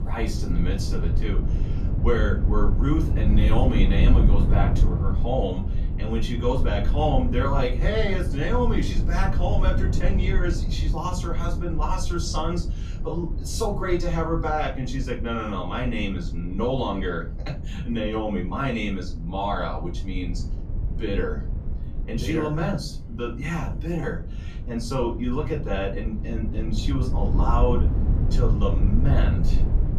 in the midst of it too where where ruth and naomi naomi goes back to her home and when she goes back home they're like hey it's naomi she's back home after 10 years she's lost her husband lost her sons but it's so great to have her back and she's like no no no my name is no longer naomi my name is mara which means bitter and bitter. she laments the yeah bitter and so you look at that and and, and she was allowed to lament